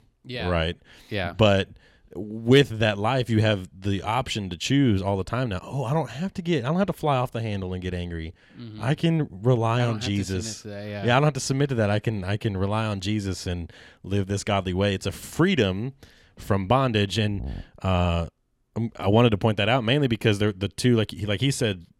Yeah. Right. Yeah. But, with that life you have the option to choose all the time now oh i don't have to get i don't have to fly off the handle and get angry mm-hmm. i can rely I on jesus that, yeah. yeah i don't have to submit to that i can i can rely on jesus and live this godly way it's a freedom from bondage and uh, i wanted to point that out mainly because they're the two like, like he said